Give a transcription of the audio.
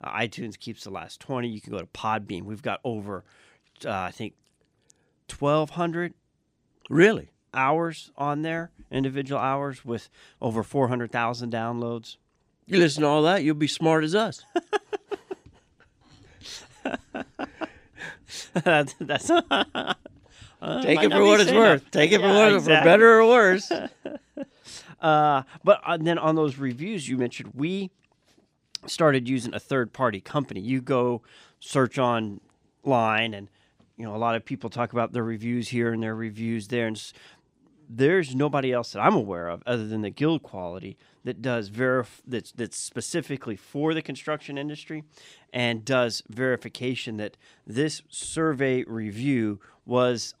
Uh, iTunes keeps the last twenty. You can go to Podbeam. We've got over, uh, I think, twelve hundred, really hours on there. Individual hours with over four hundred thousand downloads. You listen to all that, you'll be smart as us. that's, that's, uh, it take, it take it yeah, for what it's worth. Take it for what for better or worse. uh but then on those reviews you mentioned we started using a third party company you go search on line and you know a lot of people talk about their reviews here and their reviews there and s- there's nobody else that I'm aware of other than the Guild Quality that does verif- – that's, that's specifically for the construction industry and does verification that this survey review was